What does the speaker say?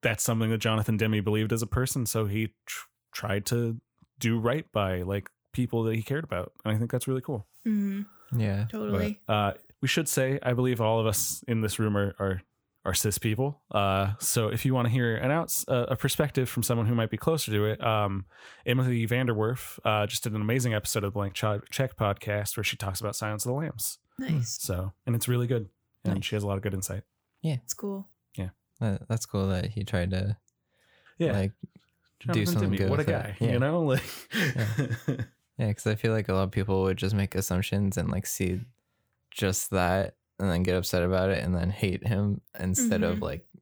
that's something that Jonathan Demi believed as a person, so he tr- tried to do right by like people that he cared about, and I think that's really cool. Mm-hmm. Yeah, totally. But, uh, we should say I believe all of us in this room are are, are cis people. Uh, so if you want to hear an ounce a, a perspective from someone who might be closer to it, um, Emily Vanderwerf uh, just did an amazing episode of the Blank Check podcast where she talks about Silence of the Lambs. Nice. So, and it's really good, and nice. she has a lot of good insight. Yeah, it's cool. That's cool that he tried to, yeah, like trying do something to good. What with a it. guy, yeah. you know? Like, yeah, because yeah, I feel like a lot of people would just make assumptions and like see just that, and then get upset about it, and then hate him instead mm-hmm. of like